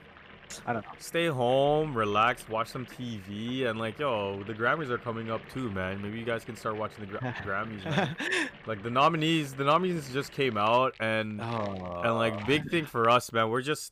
i don't know stay home relax watch some tv and like yo the grammys are coming up too man maybe you guys can start watching the gra- grammys man. like the nominees the nominees just came out and oh. and like big thing for us man we're just